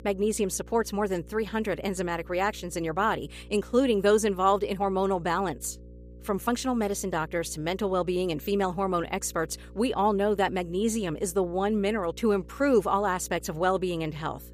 Magnesium supports more than 300 enzymatic reactions in your body, including those involved in hormonal balance. From functional medicine doctors to mental well-being and female hormone experts, we all know that magnesium is the one mineral to improve all aspects of well-being and health.